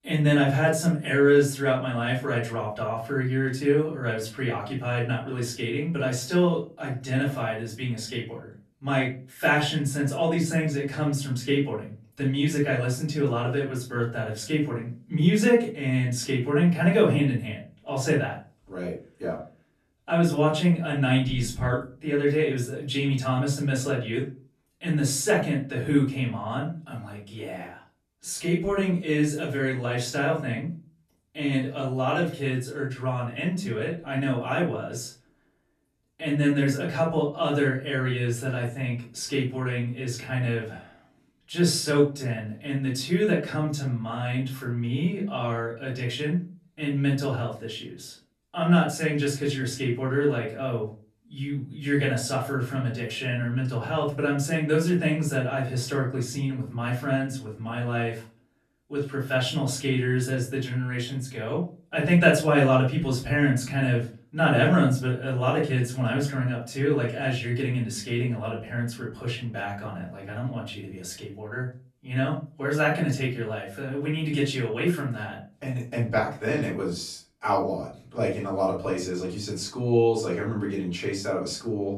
and then I've had some eras throughout my life where I dropped off for a year or two or I was preoccupied not really skating, but I still identified as being a skateboarder. My fashion sense, all these things it comes from skateboarding. The music I listen to, a lot of it was birthed out of skateboarding. Music and skateboarding kind of go hand in hand. I'll say that. Right. Yeah. I was watching a 90s part the other day. It was Jamie Thomas and Misled Youth. And the second the Who came on, I'm like, yeah. Skateboarding is a very lifestyle thing. And a lot of kids are drawn into it. I know I was. And then there's a couple other areas that I think skateboarding is kind of just soaked in. And the two that come to mind for me are addiction and mental health issues. I'm not saying just cuz you're a skateboarder like oh you you're going to suffer from addiction or mental health but I'm saying those are things that I've historically seen with my friends with my life with professional skaters as the generations go. I think that's why a lot of people's parents kind of not everyone's but a lot of kids when I was growing up too like as you're getting into skating a lot of parents were pushing back on it like I don't want you to be a skateboarder, you know? Where's that going to take your life? Uh, we need to get you away from that. And and back then it was outlawed like in a lot of places. Like you said, schools. Like I remember getting chased out of a school,